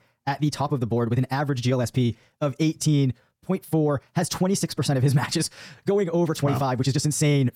at the top of the board with an average GLSP of 18.4, has 26% of his matches. Going over 25, wow. which is just insane